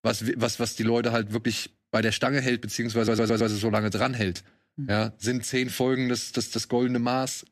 Was, was, was die Leute halt wirklich bei der Stange hält, beziehungsweise so lange dran hält. Mhm. Ja, sind zehn Folgen das, das, das goldene Maß?